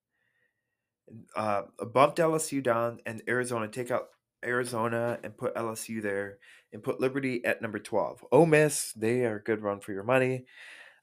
above uh, bumped LSU down and Arizona take out Arizona and put LSU there and put Liberty at number twelve. Oh miss, they are a good run for your money.